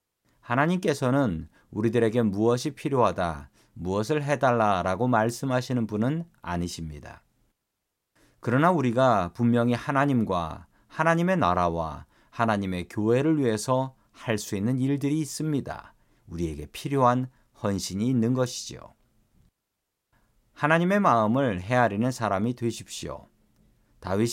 하나님께서는 우리들에게 무엇이 필요하다, 무엇을 해달라라고 말씀하시는 분은 아니십니다. 그러나 우리가 분명히 하나님과 하나님의 나라와 하나님의 교회를 위해서 할수 있는 일들이 있습니다. 우리에게 필요한 헌신이 있는 것이지요. 하나님의 마음을 헤아리는 사람이 되십시오.